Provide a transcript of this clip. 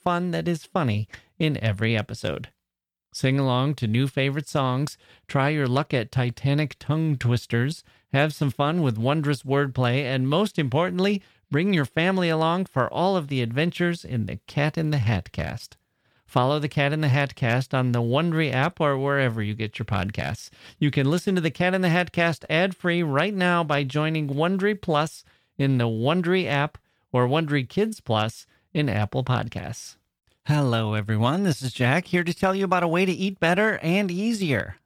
fun that is funny in every episode. Sing along to new favorite songs, try your luck at titanic tongue twisters, have some fun with wondrous wordplay, and most importantly, Bring your family along for all of the adventures in The Cat in the Hat cast. Follow The Cat in the Hat cast on the Wondery app or wherever you get your podcasts. You can listen to The Cat in the Hat cast ad-free right now by joining Wondery Plus in the Wondery app or Wondery Kids Plus in Apple Podcasts. Hello everyone. This is Jack here to tell you about a way to eat better and easier.